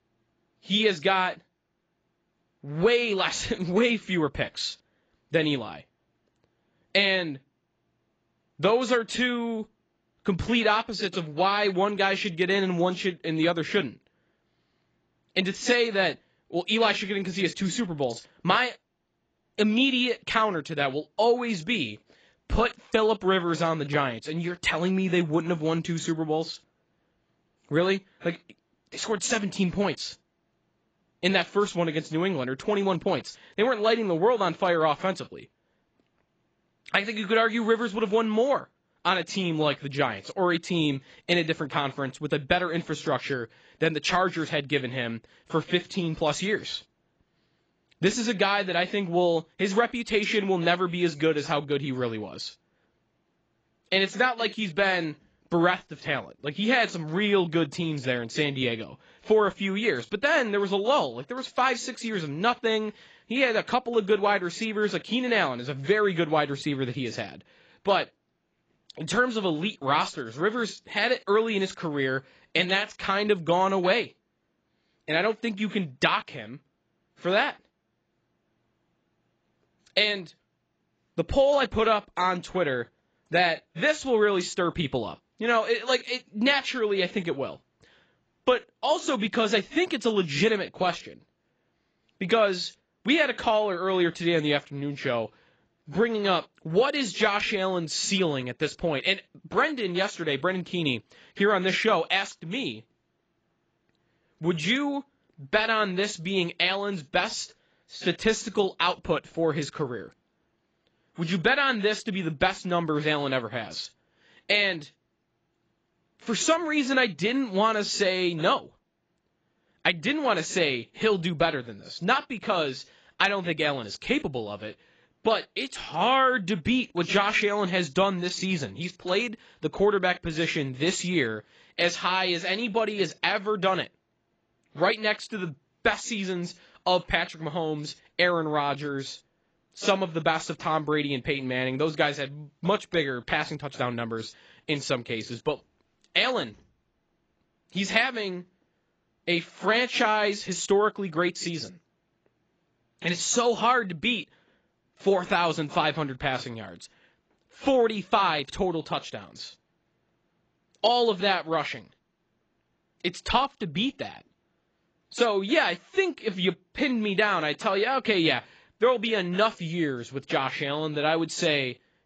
he has got way less, way fewer picks than Eli, and those are two. Complete opposites of why one guy should get in and one should, and the other shouldn't. And to say that, well, Eli should get in because he has two Super Bowls, my immediate counter to that will always be put Phillip Rivers on the Giants. And you're telling me they wouldn't have won two Super Bowls? Really? Like they scored 17 points in that first one against New England or 21 points. They weren't lighting the world on fire offensively. I think you could argue Rivers would have won more on a team like the giants or a team in a different conference with a better infrastructure than the chargers had given him for 15 plus years this is a guy that i think will his reputation will never be as good as how good he really was and it's not like he's been bereft of talent like he had some real good teams there in san diego for a few years but then there was a lull like there was five six years of nothing he had a couple of good wide receivers a like keenan allen is a very good wide receiver that he has had but in terms of elite rosters, Rivers had it early in his career, and that's kind of gone away. And I don't think you can dock him for that. And the poll I put up on Twitter that this will really stir people up. You know, it, like, it, naturally, I think it will. But also because I think it's a legitimate question. Because we had a caller earlier today on the afternoon show. Bringing up what is Josh Allen's ceiling at this point. And Brendan, yesterday, Brendan Keeney here on this show asked me, Would you bet on this being Allen's best statistical output for his career? Would you bet on this to be the best numbers Allen ever has? And for some reason, I didn't want to say no. I didn't want to say he'll do better than this. Not because I don't think Allen is capable of it but it's hard to beat what Josh Allen has done this season. He's played the quarterback position this year as high as anybody has ever done it. Right next to the best seasons of Patrick Mahomes, Aaron Rodgers, some of the best of Tom Brady and Peyton Manning. Those guys had much bigger passing touchdown numbers in some cases, but Allen he's having a franchise historically great season. And it's so hard to beat. Four thousand five hundred passing yards, forty-five total touchdowns. All of that rushing. It's tough to beat that. So yeah, I think if you pinned me down, I'd tell you, okay, yeah, there will be enough years with Josh Allen that I would say